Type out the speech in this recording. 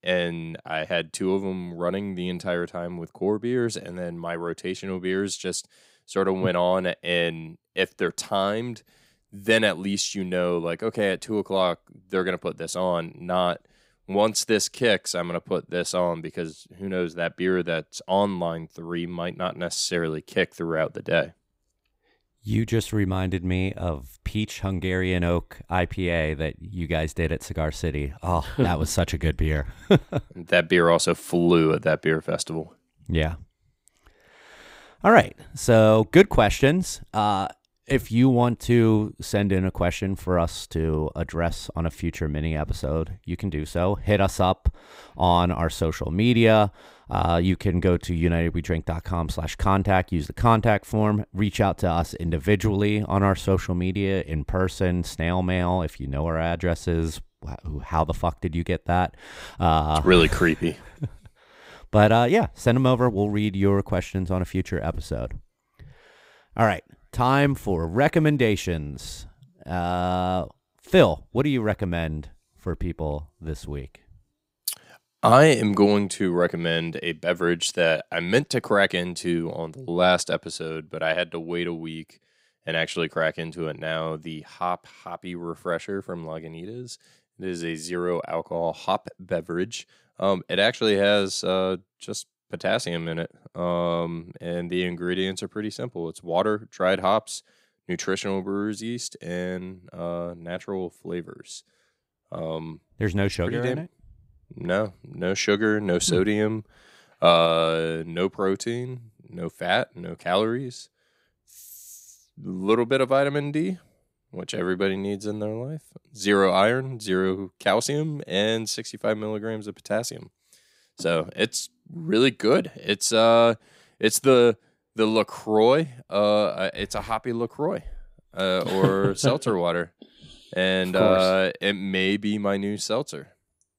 and i had two of them running the entire time with core beers and then my rotational beers just sort of went on and if they're timed then at least you know like okay at two o'clock they're going to put this on not once this kicks, I'm going to put this on because who knows, that beer that's on line three might not necessarily kick throughout the day. You just reminded me of Peach Hungarian Oak IPA that you guys did at Cigar City. Oh, that was such a good beer. that beer also flew at that beer festival. Yeah. All right. So, good questions. Uh, if you want to send in a question for us to address on a future mini episode, you can do so. Hit us up on our social media. Uh, you can go to unitedwedrink.com slash contact. Use the contact form. Reach out to us individually on our social media, in person, snail mail. If you know our addresses, how the fuck did you get that? Uh, it's really creepy. but uh, yeah, send them over. We'll read your questions on a future episode. All right. Time for recommendations. Uh, Phil, what do you recommend for people this week? I am going to recommend a beverage that I meant to crack into on the last episode, but I had to wait a week and actually crack into it now the Hop Hoppy Refresher from Lagunitas. It is a zero alcohol hop beverage. Um, it actually has uh, just potassium in it um, and the ingredients are pretty simple it's water dried hops nutritional brewers yeast and uh, natural flavors um there's no sugar in it no no sugar no sodium uh, no protein no fat no calories a little bit of vitamin D which everybody needs in their life zero iron zero calcium and 65 milligrams of potassium so it's really good. It's uh it's the the Lacroix. Uh, it's a hoppy Lacroix, uh, or seltzer water, and uh, it may be my new seltzer.